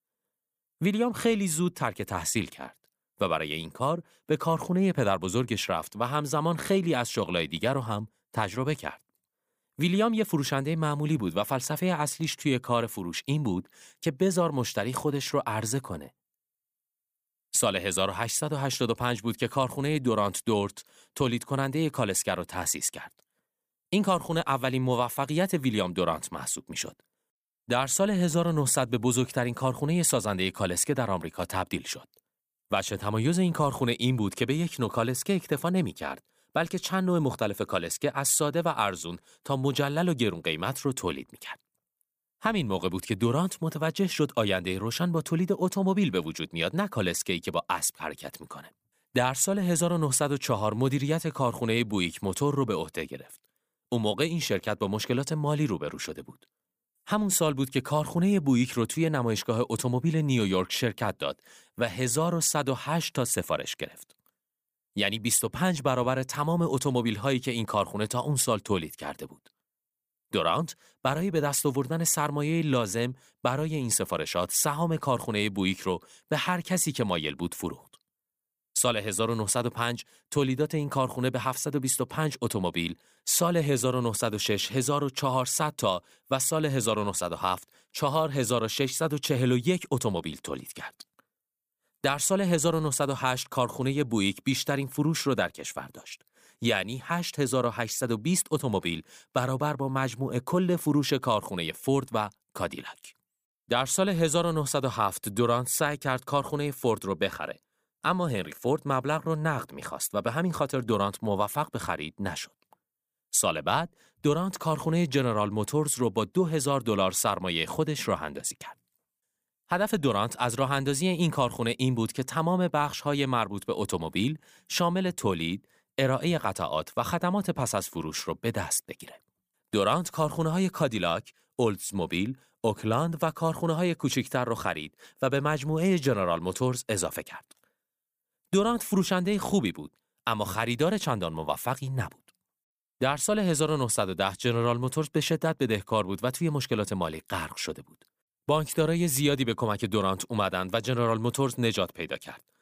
ویلیام خیلی زود ترک تحصیل کرد و برای این کار به کارخونه پدر بزرگش رفت و همزمان خیلی از شغلای دیگر رو هم تجربه کرد. ویلیام یه فروشنده معمولی بود و فلسفه اصلیش توی کار فروش این بود که بزار مشتری خودش رو عرضه کنه. سال 1885 بود که کارخونه دورانت دورت تولید کننده ی کالسکر رو تأسیس کرد. این کارخونه اولین موفقیت ویلیام دورانت محسوب می شد. در سال 1900 به بزرگترین کارخونه ی سازنده کالسکه در آمریکا تبدیل شد. و تمایز این کارخونه این بود که به یک نوکالسکه اکتفا نمیکرد. بلکه چند نوع مختلف کالسکه از ساده و ارزون تا مجلل و گرون قیمت رو تولید میکرد. همین موقع بود که دورانت متوجه شد آینده روشن با تولید اتومبیل به وجود میاد نه کالسکه ای که با اسب حرکت میکنه. در سال 1904 مدیریت کارخونه بویک موتور رو به عهده گرفت. اون موقع این شرکت با مشکلات مالی روبرو رو شده بود. همون سال بود که کارخونه بویک رو توی نمایشگاه اتومبیل نیویورک شرکت داد و 1108 تا سفارش گرفت. یعنی 25 برابر تمام اتومبیل هایی که این کارخونه تا اون سال تولید کرده بود. دورانت برای به دست آوردن سرمایه لازم برای این سفارشات سهام کارخونه بویک رو به هر کسی که مایل بود فروخت. سال 1905 تولیدات این کارخونه به 725 اتومبیل، سال 1906 1400 تا و سال 1907 4641 اتومبیل تولید کرد. در سال 1908 کارخونه بویک بیشترین فروش را در کشور داشت. یعنی 8820 اتومبیل برابر با مجموع کل فروش کارخونه فورد و کادیلاک در سال 1907 دورانت سعی کرد کارخونه فورد رو بخره اما هنری فورد مبلغ رو نقد میخواست و به همین خاطر دورانت موفق به خرید نشد. سال بعد دورانت کارخونه جنرال موتورز رو با 2000 دلار سرمایه خودش را کرد. هدف دورانت از راه اندازی این کارخونه این بود که تمام بخش های مربوط به اتومبیل شامل تولید، ارائه قطعات و خدمات پس از فروش رو به دست بگیره. دورانت کارخونه های کادیلاک، اولدز موبیل، اوکلاند و کارخونه های کوچکتر رو خرید و به مجموعه جنرال موتورز اضافه کرد. دورانت فروشنده خوبی بود، اما خریدار چندان موفقی نبود. در سال 1910 جنرال موتورز به شدت بدهکار بود و توی مشکلات مالی غرق شده بود. بانکدارای زیادی به کمک دورانت اومدند و جنرال موتورز نجات پیدا کرد